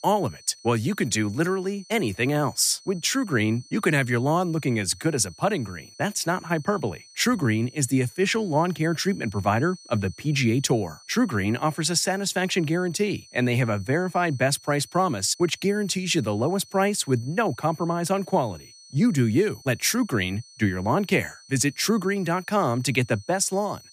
all of it, while well, you can do literally anything else. With True Green, you can have your lawn looking as good as a putting green. That's not hyperbole. True green is the official lawn care treatment provider of the PGA Tour. True green offers a satisfaction guarantee, and they have a verified best price promise, which guarantees you the lowest price with no compromise on quality. You do you. Let TrueGreen do your lawn care. Visit truegreen.com to get the best lawn